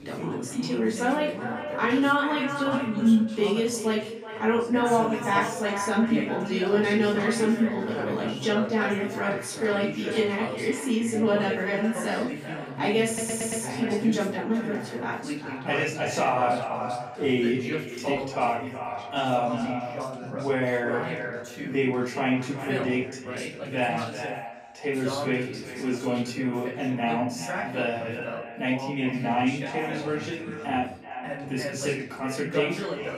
don't want to listen to her. So I like I'm not like the biggest like I don't know all the facts like some people do, and I know there are some people that will like jump down your throats for like the inaccuracies and whatever. And so I guess people can jump down my throats for that i just i saw a tiktok um, where they were trying to predict that taylor swift was going to announce the 1989 taylor's version at this specific concert date